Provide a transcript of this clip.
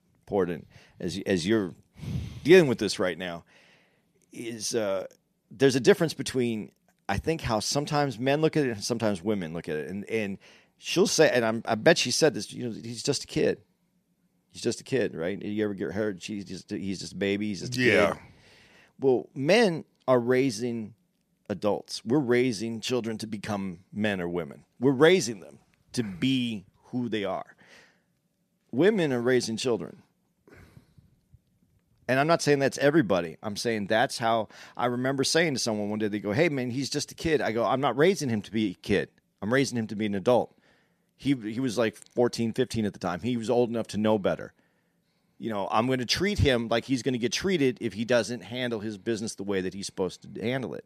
as as you're dealing with this right now, is uh, there's a difference between I think how sometimes men look at it and sometimes women look at it, and and she'll say, and I'm, I bet she said this, you know, he's just a kid, he's just a kid, right? You ever get hurt? She's just, he's just a baby, he's just a yeah. Kid? Well, men are raising adults we're raising children to become men or women we're raising them to be who they are women are raising children and i'm not saying that's everybody i'm saying that's how i remember saying to someone one day they go hey man he's just a kid i go i'm not raising him to be a kid i'm raising him to be an adult he, he was like 14 15 at the time he was old enough to know better you know, I'm going to treat him like he's going to get treated if he doesn't handle his business the way that he's supposed to handle it.